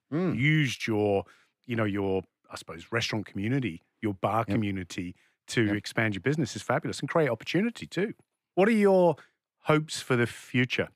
mm. used your you know your i suppose restaurant community, your bar yeah. community. To yep. expand your business is fabulous and create opportunity too. What are your hopes for the future?